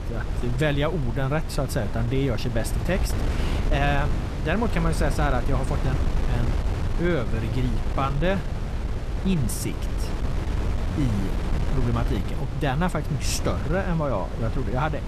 att välja orden rätt så att säga utan det gör sig bäst i text. Däremot kan man säga så här att jag har fått en, en övergripande insikt i problematiken och den är faktiskt mycket större än vad jag, jag trodde. Jag hade